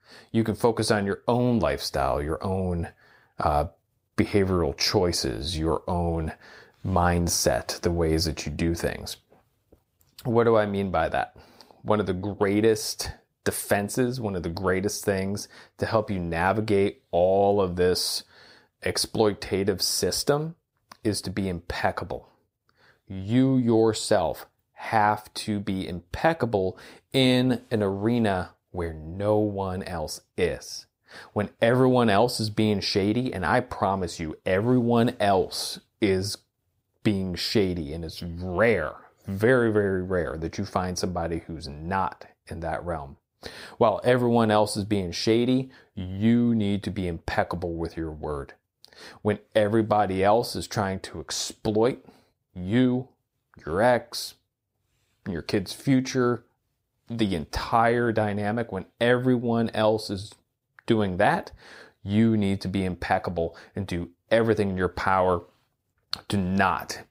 You can focus on your own lifestyle, your own uh, behavioral choices, your own mindset, the ways that you do things. What do I mean by that? One of the greatest defenses, one of the greatest things to help you navigate all of this exploitative system is to be impeccable. You yourself have to be impeccable in an arena where no one else is. When everyone else is being shady, and I promise you, everyone else is being shady, and it's rare. Very, very rare that you find somebody who's not in that realm. While everyone else is being shady, you need to be impeccable with your word. When everybody else is trying to exploit you, your ex, and your kid's future, the entire dynamic, when everyone else is doing that, you need to be impeccable and do everything in your power. Do not